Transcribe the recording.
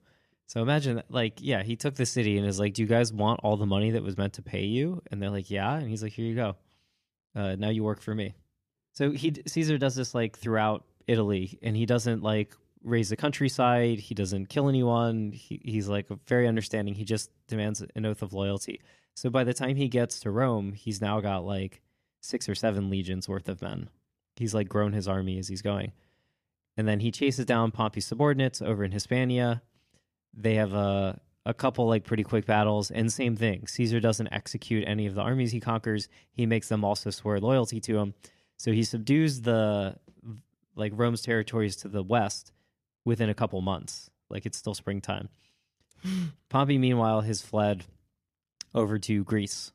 So imagine, that, like, yeah, he took the city and is like, do you guys want all the money that was meant to pay you? And they're like, yeah. And he's like, here you go. Uh, now you work for me. So he Caesar does this like throughout Italy, and he doesn't like raise the countryside. He doesn't kill anyone. He, he's like very understanding. He just demands an oath of loyalty. So by the time he gets to Rome, he's now got like six or seven legions worth of men. He's like grown his army as he's going, and then he chases down Pompey's subordinates over in Hispania. They have a a couple like pretty quick battles, and same thing. Caesar doesn't execute any of the armies he conquers. He makes them also swear loyalty to him. So he subdues the. Like Rome's territories to the west, within a couple months, like it's still springtime. Pompey, meanwhile, has fled over to Greece.